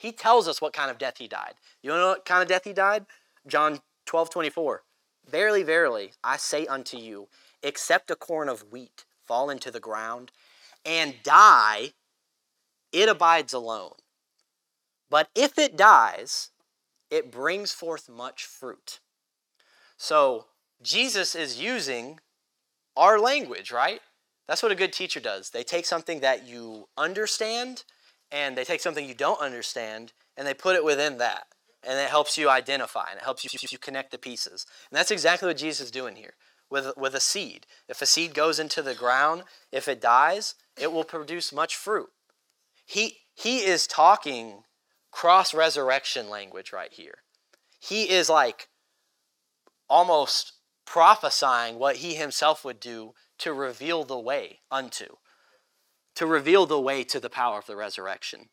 he tells us what kind of death he died you know what kind of death he died john 12 24 verily verily i say unto you except a corn of wheat fall into the ground and die it abides alone but if it dies it brings forth much fruit so jesus is using our language right that's what a good teacher does they take something that you understand and they take something you don't understand and they put it within that and it helps you identify and it helps you connect the pieces and that's exactly what Jesus is doing here with with a seed if a seed goes into the ground if it dies it will produce much fruit he he is talking cross resurrection language right here he is like almost Prophesying what he himself would do to reveal the way unto, to reveal the way to the power of the resurrection.